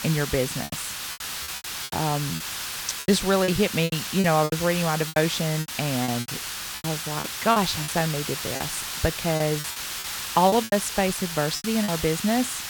in your business. Um, this really hit me. You know, I was reading my devotion and I was like, gosh, I so needed this because all of us face adversity in our business